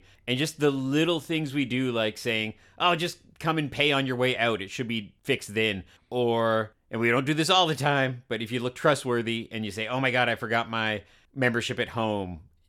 And just the little things we do, like saying, oh, just come and pay on your way out. It should be fixed then. Or, and we don't do this all the time, but if you look trustworthy and you say, oh my God, I forgot my membership at home,